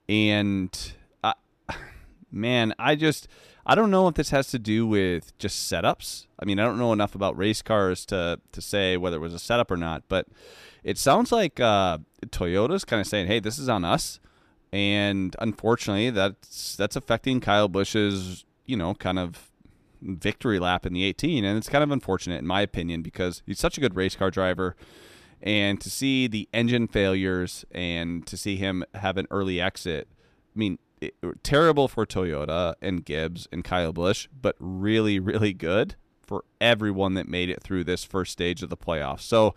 and. Man, I just—I don't know if this has to do with just setups. I mean, I don't know enough about race cars to, to say whether it was a setup or not. But it sounds like uh, Toyota's kind of saying, "Hey, this is on us." And unfortunately, that's that's affecting Kyle Busch's, you know, kind of victory lap in the 18. And it's kind of unfortunate, in my opinion, because he's such a good race car driver. And to see the engine failures and to see him have an early exit—I mean. Terrible for Toyota and Gibbs and Kyle Busch, but really, really good for everyone that made it through this first stage of the playoffs. So